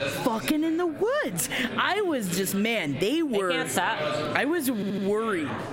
fucking in the woods. I was just man. They were. They can't stop. I was worried.